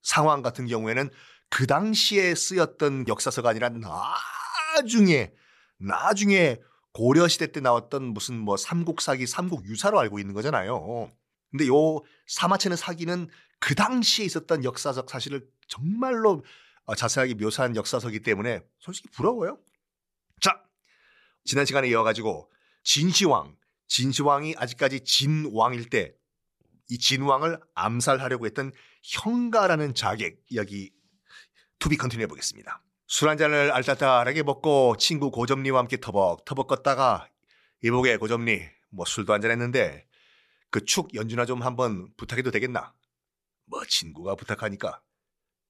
상황 같은 경우에는 그 당시에 쓰였던 역사서가 아니라 나중에, 나중에 고려시대 때 나왔던 무슨 뭐 삼국사기, 삼국 유사로 알고 있는 거잖아요. 근데 요 사마체는 사기는 그 당시에 있었던 역사적 사실을 정말로 자세하게 묘사한 역사서기 때문에 솔직히 부러워요. 자, 지난 시간에 이어가지고 진시왕, 진시왕이 아직까지 진왕일 때이 진왕을 암살하려고 했던 형가라는 자객, 여기, 투비 컨티뉴 해보겠습니다. 술 한잔을 알탈탈하게 먹고 친구 고점리와 함께 터벅터벅 터벅 걷다가 이보게 고점리, 뭐 술도 한잔했는데 그축 연준아 좀 한번 부탁해도 되겠나? 뭐 친구가 부탁하니까.